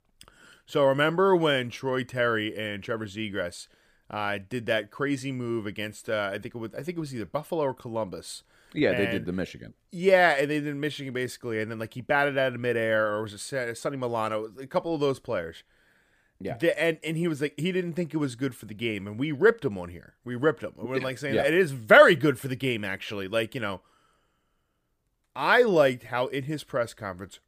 So remember when Troy Terry and Trevor Zegress, uh did that crazy move against? Uh, I think it was I think it was either Buffalo or Columbus. Yeah, and, they did the Michigan. Yeah, and they did Michigan basically, and then like he batted out of midair, or it was it Sunny Milano? A couple of those players. Yeah, the, and and he was like he didn't think it was good for the game, and we ripped him on here. We ripped him. We were like saying yeah. it is very good for the game, actually. Like you know, I liked how in his press conference